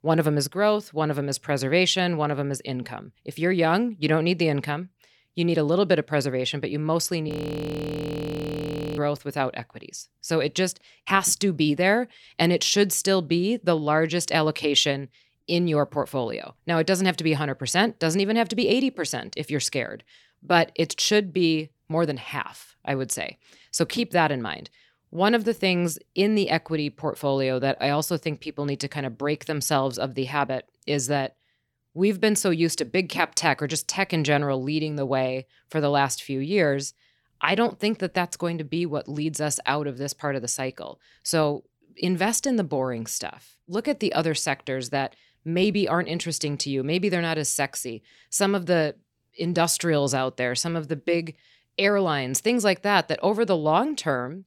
one of them is growth, one of them is preservation, one of them is income. If you're young, you don't need the income, you need a little bit of preservation, but you mostly need growth without equities. So it just has to be there and it should still be the largest allocation in your portfolio. Now, it doesn't have to be 100%, doesn't even have to be 80% if you're scared, but it should be more than half, I would say. So keep that in mind. One of the things in the equity portfolio that I also think people need to kind of break themselves of the habit is that we've been so used to big cap tech or just tech in general leading the way for the last few years. I don't think that that's going to be what leads us out of this part of the cycle. So invest in the boring stuff. Look at the other sectors that maybe aren't interesting to you. Maybe they're not as sexy. Some of the industrials out there, some of the big airlines, things like that, that over the long term,